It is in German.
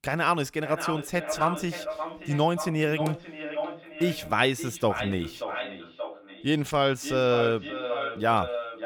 keine Ahnung, ist Generation Z20, die 19-jährigen, ich weiß es doch nicht. Jedenfalls äh ja,